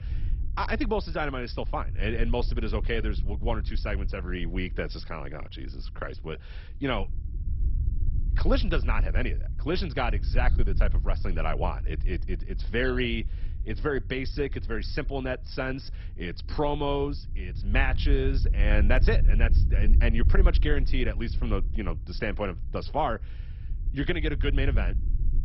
I think most of Dynamite is still fine, and, and most of it is okay. There's one or two segments every week that's just kind of like, oh Jesus Christ! But you know, Collision does not have any of that. Collision's got exactly the type of wrestling that I want. it it, it it's very. It's very basic, it's very simple in that sense. It's promos, it's matches, and that's it. And that's and, and you're pretty much guaranteed, at least from the, you know, the standpoint of thus far, you're gonna get a good main event.